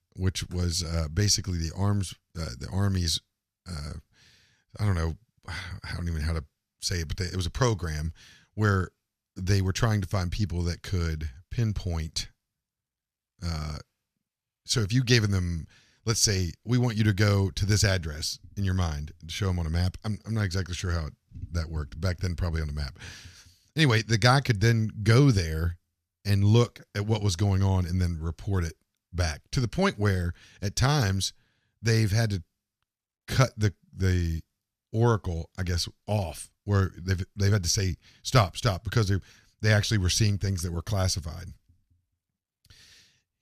which was uh, basically the arms uh, the army's uh, i don't know i don't even know how to say it but they, it was a program where they were trying to find people that could pinpoint. Uh, so if you gave them, let's say, we want you to go to this address in your mind, and show them on a map. I'm, I'm not exactly sure how that worked back then, probably on a map. Anyway, the guy could then go there, and look at what was going on, and then report it back. To the point where at times they've had to cut the the oracle i guess off where they've they've had to say stop stop because they they actually were seeing things that were classified